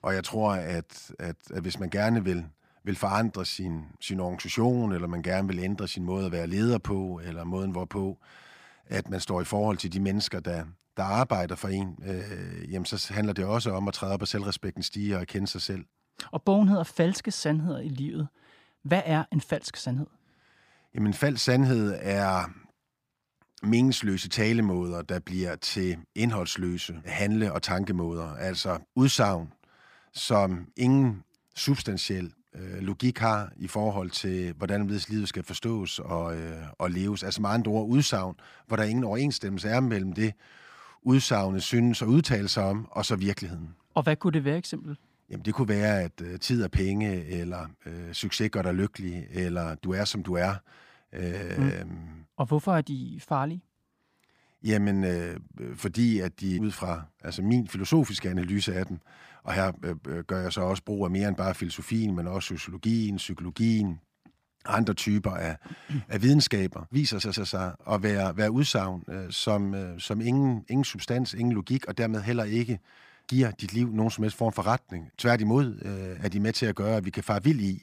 Og jeg tror, at, at, at hvis man gerne vil, vil forandre sin, sin organisation, eller man gerne vil ændre sin måde at være leder på, eller måden hvorpå, at man står i forhold til de mennesker, der der arbejder for en, øh, jamen så handler det også om at træde op og selvrespektens stige og at kende sig selv. Og bogen hedder Falske Sandheder i Livet. Hvad er en falsk sandhed? Jamen, falsk sandhed er meningsløse talemåder, der bliver til indholdsløse handle- og tankemåder. Altså udsavn, som ingen substantiel øh, logik har i forhold til, hvordan videnslivet skal forstås og, øh, og leves. Altså, meget ord. udsavn, hvor der ingen overensstemmelse er mellem det, udsagnet synes og udtale sig om, og så virkeligheden. Og hvad kunne det være eksempel? Jamen, det kunne være, at øh, tid er penge, eller øh, succes gør dig lykkelig, eller du er, som du er. Øh, mm. øh, og hvorfor er de farlige? Jamen, øh, fordi at de ud fra altså, min filosofiske analyse af dem, og her øh, gør jeg så også brug af mere end bare filosofien, men også sociologien, psykologien andre typer af, af videnskaber, viser sig at være, være udsavn øh, som, øh, som ingen, ingen substans, ingen logik, og dermed heller ikke giver dit liv nogen som helst form for retning. Tværtimod øh, er de med til at gøre, at vi kan fare vild i,